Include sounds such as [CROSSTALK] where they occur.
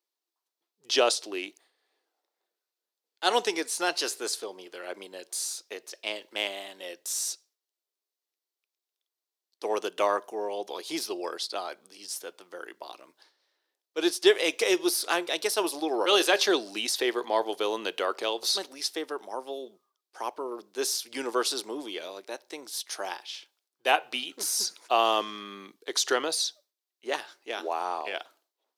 justly. I don't think it's not just this film either. I mean, it's it's Ant Man, it's Thor: The Dark World. Well, he's the worst. Uh, he's at the very bottom. But it's different. It was. I, I guess I was a little wrong. really. Is that your least favorite Marvel villain, the Dark Elves? What's my least favorite Marvel proper this universe's movie I'm like that thing's trash that beats [LAUGHS] um extremis yeah yeah wow yeah